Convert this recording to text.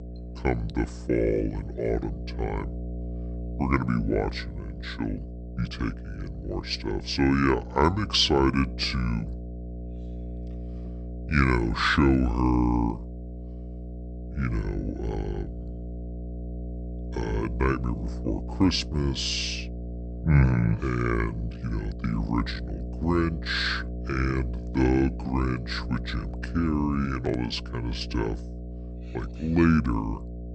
come the fall and autumn time. We're gonna be watching it and she'll be taking in more stuff. So, yeah, I'm excited to you know show her, you know, um, uh, Nightmare Before Christmas mm-hmm. and you know, the original Grinch and the Grinch with Jim Carrey and all this kind of stuff, like later.